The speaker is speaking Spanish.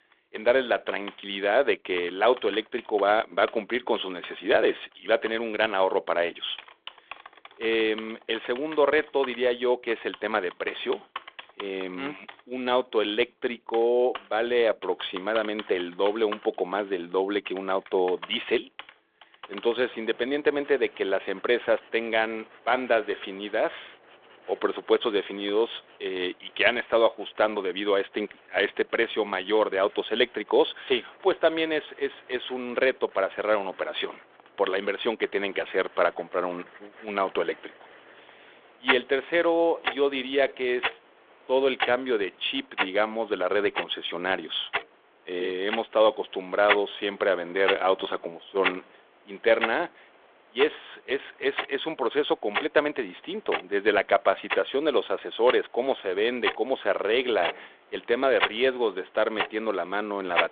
en darles la tranquilidad de que el auto eléctrico va, va a cumplir con sus necesidades y va a tener un gran ahorro para ellos. Eh, el segundo reto, diría yo, que es el tema de precio. Eh, ¿Mm? Un auto eléctrico vale aproximadamente el doble, un poco más del doble que un auto diésel. Entonces, independientemente de que las empresas tengan bandas definidas o presupuestos definidos eh, y que han estado ajustando debido a este, a este precio mayor de autos eléctricos, sí. pues también es, es, es un reto para cerrar una operación por la inversión que tienen que hacer para comprar un, un auto eléctrico. Y el tercero, yo diría que es todo el cambio de chip, digamos, de la red de concesionarios. Sí. Eh, hemos estado acostumbrados siempre a vender autos a combustión. Interna, y es, es, es, es un proceso completamente distinto. Desde la capacitación de los asesores, cómo se vende, cómo se arregla, el tema de riesgos de estar metiendo la mano en la